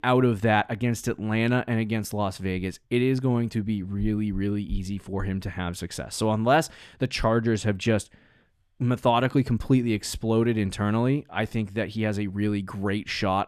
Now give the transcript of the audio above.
out of that against Atlanta and against Las Vegas, it is going to be really, really easy for him to have success. So unless the Chargers have just methodically completely exploded internally, I think that he has a really great shot